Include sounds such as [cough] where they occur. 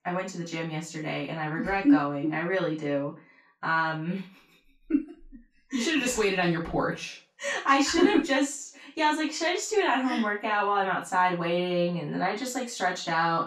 i went to the gym yesterday and i regret [laughs] going i really do um [laughs] you should have just waited on your porch i should have [laughs] just yeah i was like should i just do an at home workout while i'm outside waiting and then i just like stretched out